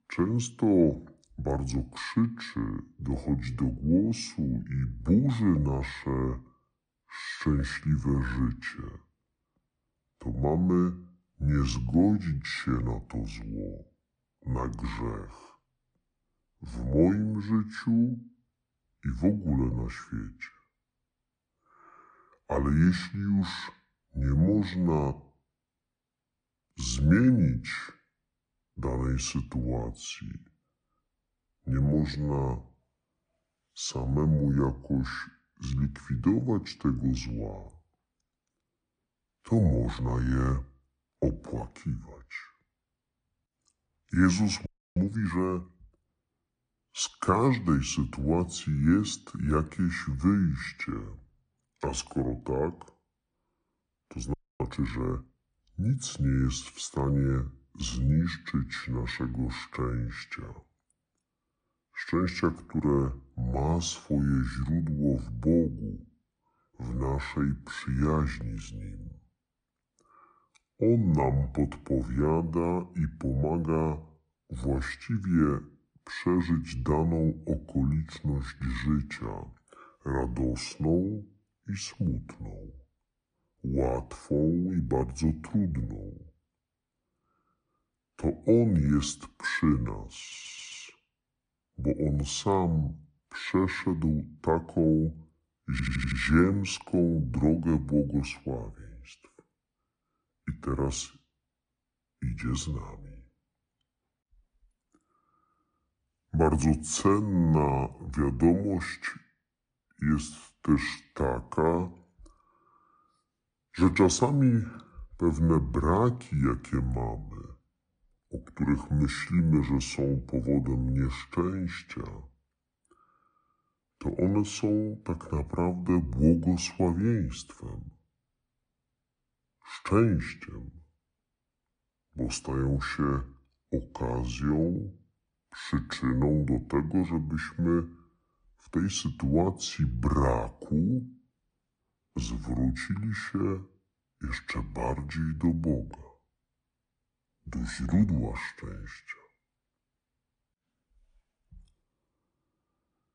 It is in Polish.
często bardzo krzyczy, dochodzi do głosu i burzy nasze szczęśliwe życie, to mamy nie zgodzić się na to zło, na grzech. W moim życiu i w ogóle na świecie. Ale jeśli już nie można zmienić danej sytuacji, nie można samemu jakoś zlikwidować tego zła, to można je opłakiwać. Jezus mówi, że z każdej sytuacji jest jakieś wyjście, a skoro tak, to znaczy, że nic nie jest w stanie zniszczyć naszego szczęścia. Szczęścia, które ma swoje źródło w Bogu, w naszej przyjaźni z Nim. On nam podpowiada i pomaga właściwie przeżyć daną okoliczność życia, radosną i smutną, łatwą i bardzo trudną. To On jest przy nas, bo On sam przeszedł taką ziemską drogę błogosławieństw i teraz idzie z nami. Bardzo cenna wiadomość jest też taka, że czasami pewne braki, jakie mamy, o których myślimy, że są powodem nieszczęścia, to one są tak naprawdę błogosławieństwem, szczęściem, bo stają się okazją, przyczyną do tego, żebyśmy w tej sytuacji braku zwrócili się jeszcze bardziej do Boga, do źródła szczęścia.